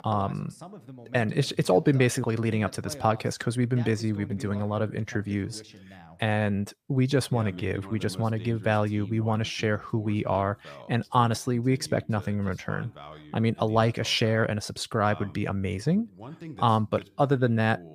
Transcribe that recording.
um. And it's, it's all been basically leading up to this podcast because we've been busy. We've been doing a lot of interviews and we just want to give. We just want to give value. We want to share who we are. And honestly, we expect nothing in return. I mean, a like, a share, and a subscribe would be amazing. Um, but other than that,